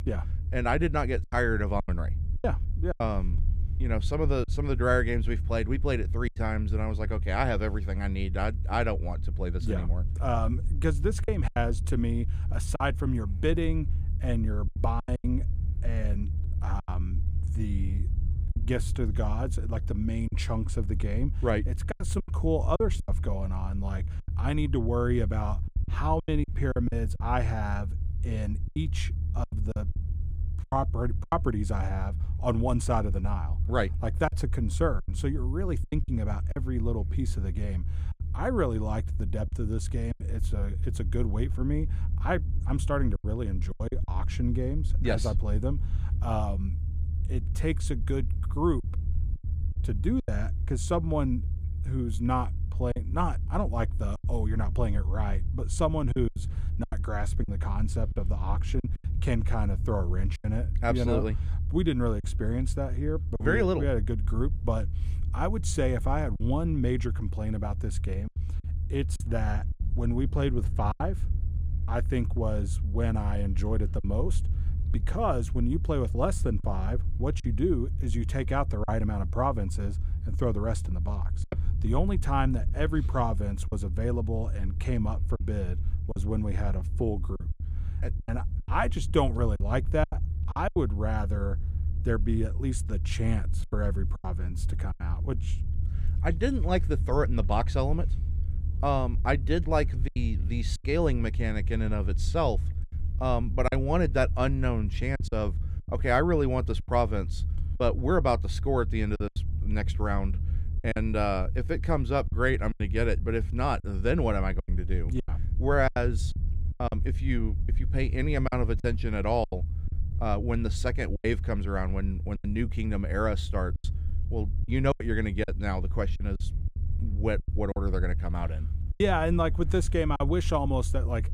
Yeah. And I did not get tired of Amon Ray. Yeah. Yeah. Um, you know some of the some of the drier games we've played. We played it three times, and I was like, okay, I have everything I need. I, I don't want to play this yeah. anymore because um, this game has to me aside from your bidding and your buying and um, the gifts to the gods, like the main chunks of the game. Right. It's got some cool other stuff going on. Like I need to worry about how many pyramids I have in each of the. Properties I have on one side of the Nile, right? Like that's a concern. So you're really thinking about every little piece of the game. I really liked the depth of this game. It's a it's a good weight for me. I I'm starting to really enjoy auction games yes. as I play them. Um, it takes a good group to do that because someone who's not not i don't like the oh you're not playing it right but someone who's not grasping the concept of the auction can kind of throw a wrench in it absolutely you know? we didn't really experience that here but Very we, little. we had a good group but i would say if i had one major complaint about this game it's that when we played with five i think was when i enjoyed it the most because when you play with less than five, what you do is you take out the right amount of provinces and throw the rest in the box. Yep, the only time that every province was available and came up for bid was when we had a full group I, and I just don't really like that. I would rather there be at least the chance for every province to come out, which I didn't like the throw it in the box element um I did like the the scaling mechanic in and of itself. Um, but I wanted that unknown chance of okay. I really want this province, but we're about to score at the end of this next round, and uh, if it comes up, great, I'm going to get it. But if not, then what am I going to do? Yeah. Whereas, um, if you if you pay any amount of attention at all, uh, when the second wave comes around, when when the New Kingdom era starts, well, you know what you're going to get. Now the question is, what what order they're going to come out in. Yeah, and like with this game, I wish almost that like